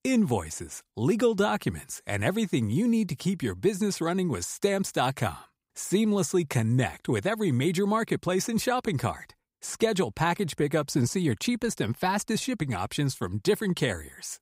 invoices, legal documents, and everything you need to keep your business running with Stamps.com. Seamlessly connect with every major marketplace and shopping cart. Schedule package pickups and see your cheapest and fastest shipping options from different carriers